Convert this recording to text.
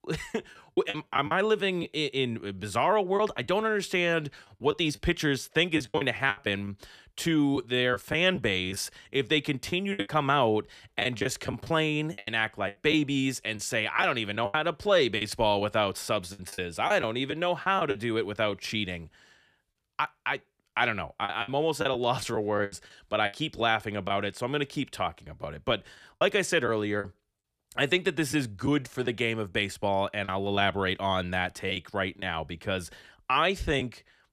I, am, am I living in a bizarre world? I don't understand what these pitchers think is going to happen to their fan base if they continue to come out and just complain and act like babies and say, I don't even know how to play baseball without substances. I don't even know how to do it without cheating. I. I I don't know. I, I'm almost at a loss for words, but I keep laughing about it. So I'm going to keep talking about it. But like I said earlier, I think that this is good for the game of baseball. And I'll elaborate on that take right now because I think